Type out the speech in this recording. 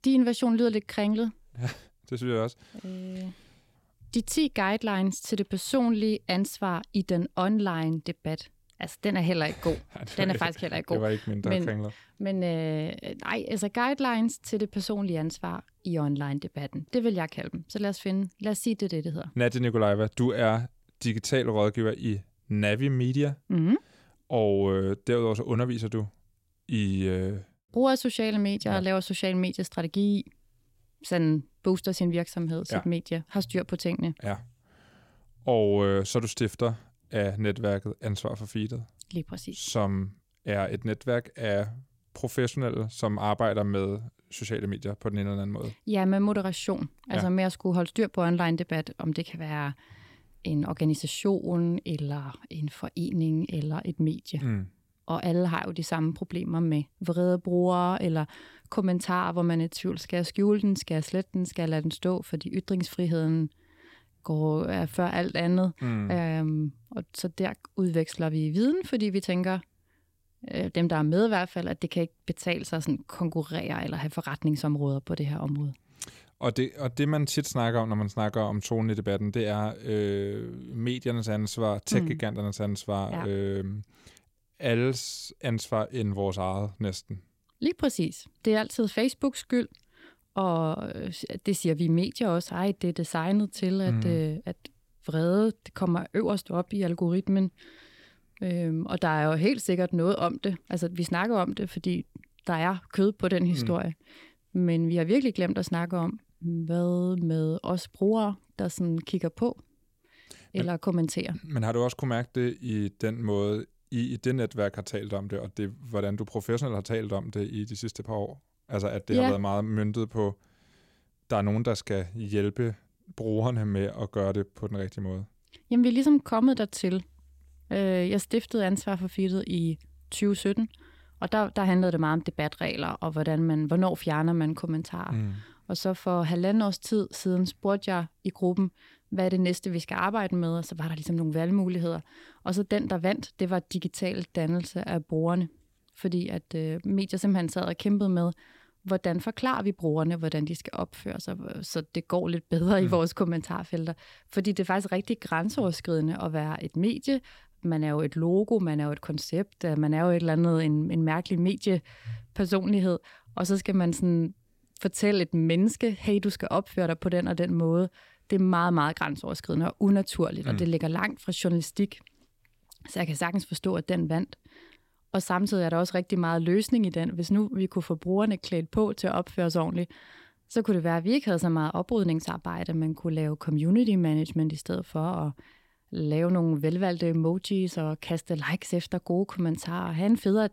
din version lyder lidt kringlet. Ja, det synes jeg også. Øh... De 10 Guidelines til det personlige ansvar i den online debat. Altså, den er heller ikke god. Den er faktisk heller ikke god. det var god. ikke mindre der Men, krængler. Men øh, nej, altså Guidelines til det personlige ansvar i online debatten. Det vil jeg kalde dem. Så lad os finde, lad os sige det, er det, det hedder. Nadia Nikolajva, du er digital rådgiver i Navi Media. Mm-hmm. Og øh, derudover så underviser du i... Øh Bruger sociale medier ja. og laver social mediestrategi sådan... Booster sin virksomhed, sit ja. medie, har styr på tingene. Ja. Og øh, så er du stifter af netværket Ansvar for Feedet. Lige præcis. Som er et netværk af professionelle, som arbejder med sociale medier på den ene eller anden måde. Ja, med moderation. Altså ja. med at skulle holde styr på online-debat, om det kan være en organisation, eller en forening, eller et medie. Mm og alle har jo de samme problemer med vredebrugere eller kommentarer, hvor man i tvivl skal skjule den, skal slette den, skal lade den stå, fordi ytringsfriheden går er før alt andet. Mm. Øhm, og Så der udveksler vi viden, fordi vi tænker, øh, dem der er med i hvert fald, at det kan ikke betale sig at sådan konkurrere eller have forretningsområder på det her område. Og det, og det man tit snakker om, når man snakker om tonen i debatten, det er øh, mediernes ansvar, tech-giganternes mm. ansvar. Ja. Øh, alles ansvar end vores eget, næsten. Lige præcis. Det er altid Facebooks skyld, og det siger vi medier også, ej, det er designet til, at, mm. øh, at vrede kommer øverst op i algoritmen. Øhm, og der er jo helt sikkert noget om det. Altså, vi snakker om det, fordi der er kød på den mm. historie. Men vi har virkelig glemt at snakke om, hvad med os brugere, der sådan kigger på, men, eller kommenterer. Men har du også kunne mærke det i den måde, i det netværk har talt om det, og det, hvordan du professionelt har talt om det i de sidste par år. Altså, at det ja. har været meget myntet på. At der er nogen, der skal hjælpe brugerne med at gøre det på den rigtige måde. Jamen vi er ligesom kommet dertil. til. Jeg stiftede ansvar for feedet i 2017, og der, der handlede det meget om debatregler, og hvordan man, hvornår fjerner man kommentarer. Mm. Og så for halvandet års tid siden spurgte jeg i gruppen. Hvad er det næste, vi skal arbejde med? Og så var der ligesom nogle valgmuligheder. Og så den, der vandt, det var digital dannelse af brugerne. Fordi at øh, medier han sad og kæmpede med, hvordan forklarer vi brugerne, hvordan de skal opføre sig, så det går lidt bedre mm. i vores kommentarfelter, Fordi det er faktisk rigtig grænseoverskridende at være et medie. Man er jo et logo, man er jo et koncept, man er jo et eller andet, en, en mærkelig mediepersonlighed. Og så skal man sådan fortælle et menneske, hey, du skal opføre dig på den og den måde. Det er meget, meget grænseoverskridende og unaturligt, mm. og det ligger langt fra journalistik. Så jeg kan sagtens forstå, at den vandt. Og samtidig er der også rigtig meget løsning i den. Hvis nu vi kunne få brugerne klædt på til at opføre os ordentligt, så kunne det være, at vi ikke havde så meget oprydningsarbejde, man kunne lave community management i stedet for at lave nogle velvalgte emojis og kaste likes efter gode kommentarer, have en federe